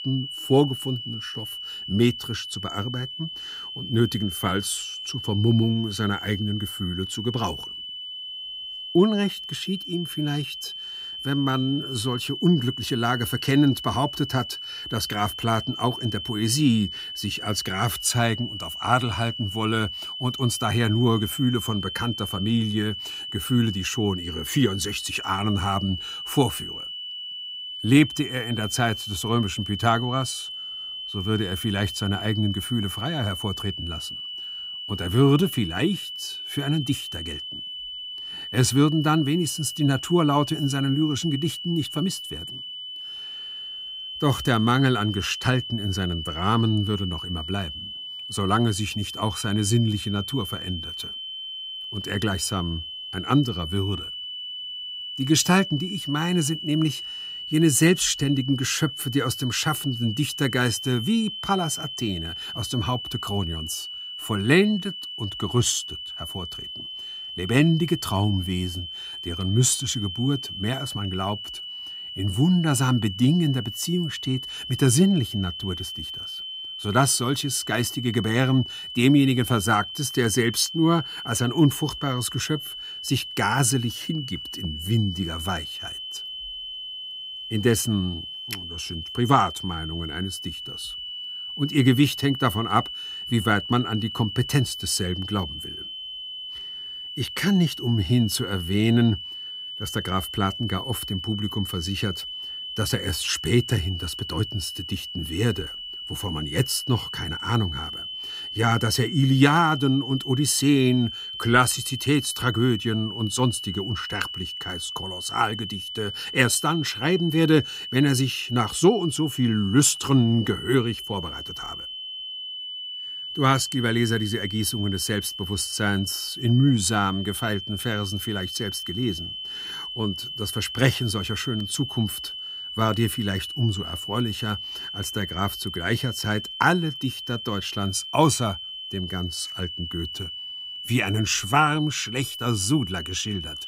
vorgefundenen Stoff metrisch zu bearbeiten und nötigenfalls zur Vermummung seiner eigenen Gefühle zu gebrauchen. Unrecht geschieht ihm vielleicht, wenn man solche unglückliche Lage verkennend behauptet hat, dass Graf Platen auch in der Poesie sich als Graf zeigen und auf Adel halten wolle und uns daher nur Gefühle von bekannter Familie, Gefühle, die schon ihre 64 Ahnen haben, vorführe. Lebte er in der Zeit des römischen Pythagoras, so würde er vielleicht seine eigenen Gefühle freier hervortreten lassen und er würde vielleicht für einen Dichter gelten. Es würden dann wenigstens die Naturlaute in seinen lyrischen Gedichten nicht vermisst werden. Doch der Mangel an Gestalten in seinen Dramen würde noch immer bleiben, solange sich nicht auch seine sinnliche Natur veränderte und er gleichsam ein anderer würde. Die Gestalten, die ich meine, sind nämlich jene selbstständigen Geschöpfe, die aus dem schaffenden Dichtergeiste wie Pallas Athene aus dem Haupte de Kronions vollendet und gerüstet hervortreten lebendige Traumwesen, deren mystische Geburt mehr als man glaubt, in wundersam bedingender Beziehung steht mit der sinnlichen Natur des Dichters, so daß solches geistige Gebären demjenigen versagt ist, der selbst nur, als ein unfruchtbares Geschöpf, sich gaselig hingibt in windiger Weichheit. Indessen, das sind Privatmeinungen eines Dichters, und ihr Gewicht hängt davon ab, wie weit man an die Kompetenz desselben glauben will. Ich kann nicht umhin zu erwähnen, dass der Graf Platen gar oft dem Publikum versichert, dass er erst späterhin das bedeutendste dichten werde, wovon man jetzt noch keine Ahnung habe. Ja, dass er Iliaden und Odysseen, Klassizitätstragödien und sonstige Unsterblichkeitskolossalgedichte erst dann schreiben werde, wenn er sich nach so und so viel Lüstren gehörig vorbereitet habe. Du hast, lieber Leser, diese Ergießungen des Selbstbewusstseins in mühsam gefeilten Versen vielleicht selbst gelesen. Und das Versprechen solcher schönen Zukunft war dir vielleicht umso erfreulicher, als der Graf zu gleicher Zeit alle Dichter Deutschlands außer dem ganz alten Goethe wie einen Schwarm schlechter Sudler geschildert,